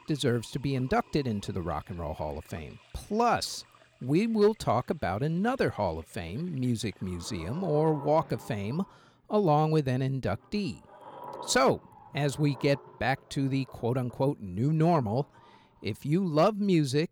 deserves to be inducted into the Rock and Roll Hall of Fame. Plus, we will talk about another Hall of Fame, Music Museum, or Walk of Fame, along with an inductee. So, as we get back to the quote unquote new normal, if you love music